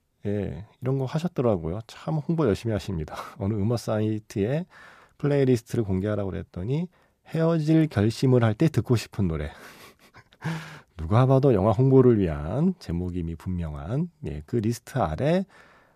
예, 이런 거 하셨더라고요. 참 홍보 열심히 하십니다. 어느 음원 사이트에 플레이리스트를 공개하라고 그랬더니 헤어질 결심을 할때 듣고 싶은 노래. 누가 봐도 영화 홍보를 위한 제목이 임 분명한 예, 그 리스트 아래